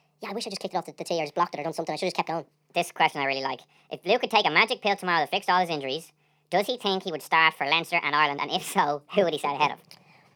yeah, I wish I just kicked it off the, the tee or just blocked it or done something. I should have just kept going. This question I really like If Luke could take a magic pill tomorrow that fixed all his injuries, does he think he would start for Leinster and Ireland? And if so, who would he start ahead of? Yeah.